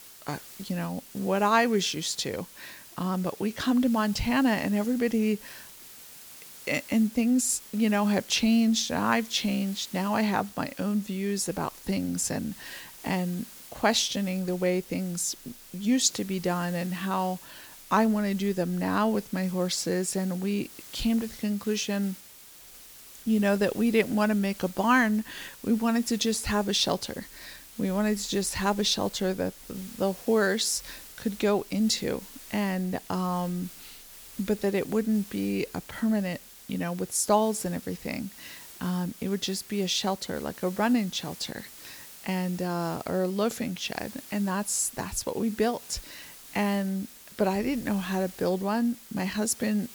you know what I was used to. Um, but we come to Montana, and everybody and things you know have changed. And I've changed now. I have my own views about things, and and questioning the way things used to be done, and how I want to do them now with my horses. And we came to the conclusion you know that we didn't want to make a barn we wanted to just have a shelter we wanted to just have a shelter that the horse could go into and um, but that it wouldn't be a permanent you know with stalls and everything um, it would just be a shelter like a run-in shelter and uh, or a loafing shed and that's that's what we built and but i didn't know how to build one my husband